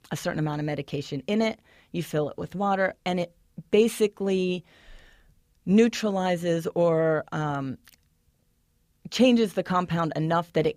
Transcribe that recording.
a certain amount of medication in it you fill it with water and it basically neutralizes or um, Changes the compound enough that it